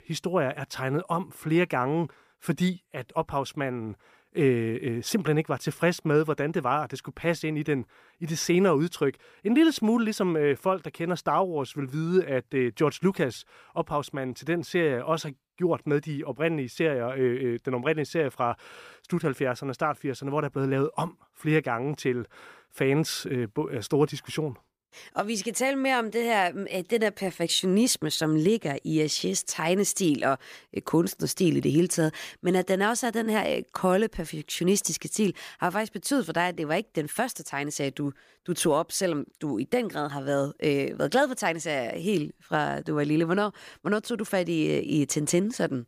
historier er tegnet om flere gange, fordi at ophavsmanden øh, øh, simpelthen ikke var tilfreds med, hvordan det var, at det skulle passe ind i, den, i det senere udtryk. En lille smule ligesom øh, folk der kender Star Wars vil vide at øh, George Lucas, ophavsmanden til den serie også gjort med de oprindelige serier, øh, den oprindelige serie fra slut 70'erne og start 80'erne, hvor der er blevet lavet om flere gange til fans øh, store diskussion. Og vi skal tale mere om det her, at det der perfektionisme, som ligger i Aschers tegnestil og kunstnerstil i det hele taget. Men at den også er den her kolde, perfektionistiske stil, har faktisk betydet for dig, at det var ikke den første tegneserie, du, du tog op, selvom du i den grad har været, øh, været glad for tegneserier helt fra du var lille. Hvornår, hvornår, tog du fat i, i Tintin sådan?